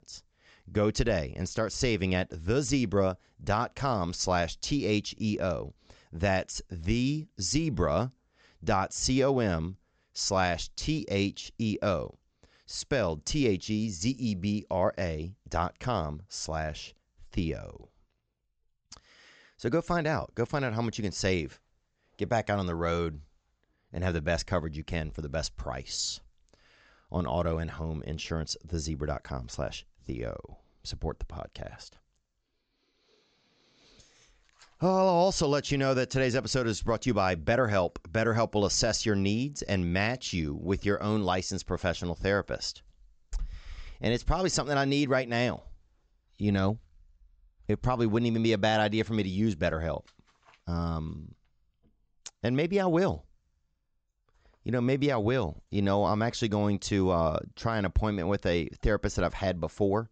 go today and start saving at TheZebra.com slash T-H-E-O. That's TheZebra.com slash T-H-E-O. Spelled T-H-E-Z-E-B-R-A dot slash T-H-E-O. So go find out. Go find out how much you can save. Get back out on the road and have the best coverage you can for the best price on auto and home insurance, thezebra.com slash Theo. Support the podcast. I'll also let you know that today's episode is brought to you by BetterHelp. BetterHelp will assess your needs and match you with your own licensed professional therapist. And it's probably something I need right now. You know, it probably wouldn't even be a bad idea for me to use BetterHelp, um, and maybe I will. You know, maybe I will. You know, I'm actually going to uh, try an appointment with a therapist that I've had before,